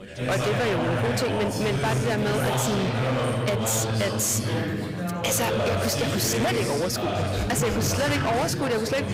og det var jo en god ting. Men men bare det der med at sådan at, at Altså, jeg kunne, jeg kunne slet ikke overskue det. Altså, jeg kunne slet ikke overskue det. Jeg kunne slet ikke